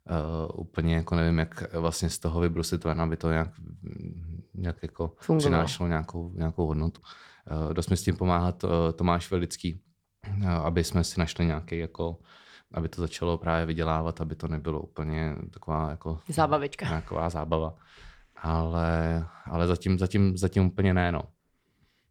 úplně jako nevím, jak vlastně z toho vybrusit ven, aby to nějak, nějak jako Fungoval. přinášlo nějakou, nějakou hodnotu. Uh, dost s tím pomáhat uh, Tomáš Velický, uh, aby jsme si našli nějaký, jako, aby to začalo právě vydělávat, aby to nebylo úplně taková jako, Zábavička. zábava ale, ale zatím, zatím, zatím, úplně ne. No.